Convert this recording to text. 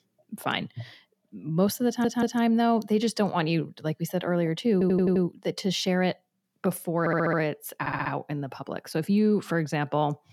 fine most of the time though they just don't want you like we said earlier too that to share it before it's out in the public so if you for example